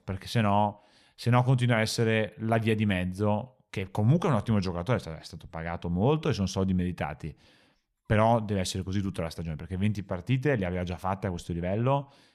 perché se no, se no continua a essere la via di mezzo, che comunque è un ottimo giocatore, è stato pagato molto e sono soldi meritati, però deve essere così tutta la stagione, perché 20 partite le aveva già fatte a questo livello